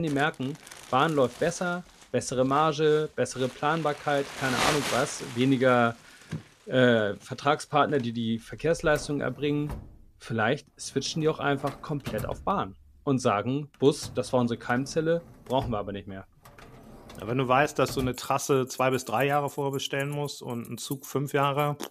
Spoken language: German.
die merken, Bahn läuft besser, bessere Marge, bessere Planbarkeit, keine Ahnung was, weniger äh, Vertragspartner, die die Verkehrsleistung erbringen, vielleicht switchen die auch einfach komplett auf Bahn und sagen, Bus, das war unsere Keimzelle, brauchen wir aber nicht mehr. Ja, wenn du weißt, dass du eine Trasse zwei bis drei Jahre vorbestellen musst und ein Zug fünf Jahre,